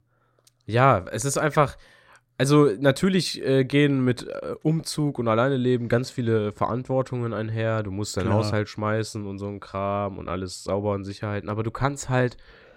Ja, es ist einfach. Also natürlich äh, gehen mit Umzug und Alleineleben ganz viele Verantwortungen einher. Du musst deinen Klar. Haushalt schmeißen und so ein Kram und alles sauber und sicher halten. aber du kannst halt